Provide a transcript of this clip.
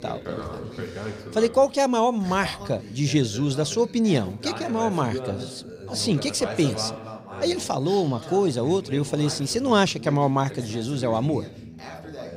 tal. Lá, lá. Falei, qual que é a maior marca de Jesus da sua opinião? O que, que é a maior marca? Assim, o que, que você pensa? Aí ele falou uma coisa, outra, e eu falei assim, você não acha que a maior marca de Jesus é o amor?